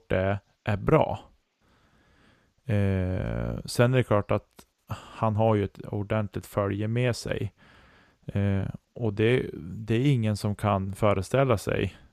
det är, är bra. Eh, sen är det klart att han har ju ett ordentligt följe med sig. Eh, och det, det är ingen som kan föreställa sig